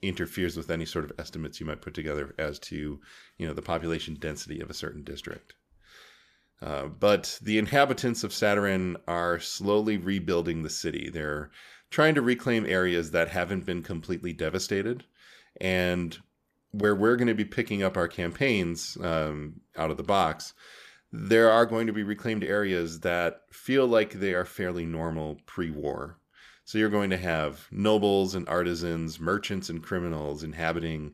interferes with any sort of estimates you might put together as to, you know, the population density of a certain district. Uh, but the inhabitants of saturn are slowly rebuilding the city. They're trying to reclaim areas that haven't been completely devastated, and. Where we're going to be picking up our campaigns um, out of the box, there are going to be reclaimed areas that feel like they are fairly normal pre war. So you're going to have nobles and artisans, merchants and criminals inhabiting uh,